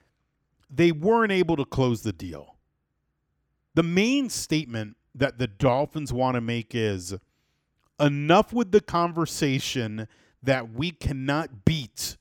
they weren't able to close the deal. The main statement that the Dolphins want to make is enough with the conversation. That we cannot beat